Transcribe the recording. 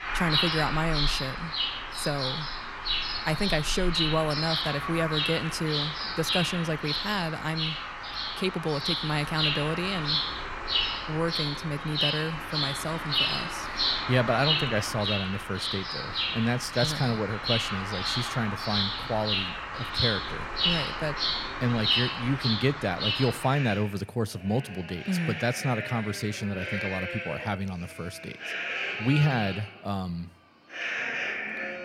trying to figure out my own shit. So I think I showed you well enough that if we ever get into discussions like we've had, I'm capable of taking my accountability and yeah. working to make me better for myself and for us. Yeah, but I don't think I saw that on the first date though. And that's that's right. kind of what her question is, like she's trying to find quality of character. Right, but And like you're you can get that. Like you'll find that over the course of multiple dates, mm-hmm. but that's not a conversation that I think a lot of people are having on the first dates. We had um,